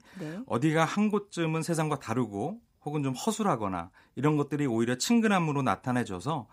어디가 한 곳쯤은 세상과 다르고 혹은 좀 허술하거나 이런 것들이 오히려 친근함으로 나타내줘서